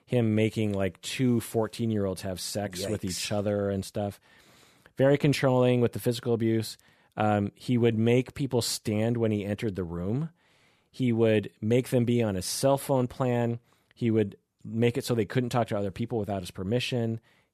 him making like two 14 year olds have sex Yikes. with each other and stuff very controlling with the physical abuse um, he would make people stand when he entered the room he would make them be on a cell phone plan he would make it so they couldn't talk to other people without his permission